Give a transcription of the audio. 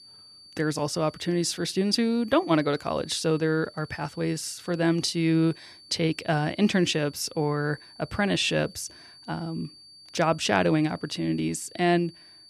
there's also opportunities for students who don't want to go to college so there are pathways for them to take uh, internships or apprenticeships um, job shadowing opportunities and